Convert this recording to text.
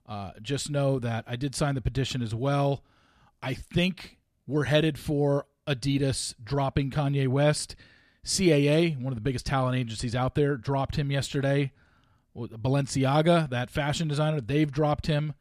Uh, just know that I did sign the petition as well. I think we're headed for Adidas dropping Kanye West. CAA, one of the biggest talent agencies out there, dropped him yesterday. Balenciaga, that fashion designer, they've dropped him.